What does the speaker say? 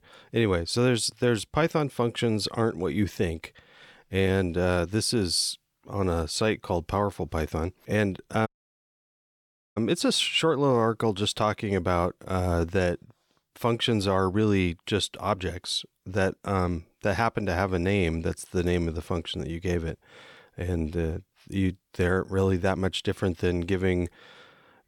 anyway. So there's there's Python functions aren't what you think, and uh, this is on a site called Powerful Python, and um, it's a short little article just talking about uh, that functions are really just objects that um, that happen to have a name. That's the name of the function that you gave it, and uh, you they're really that much different than giving.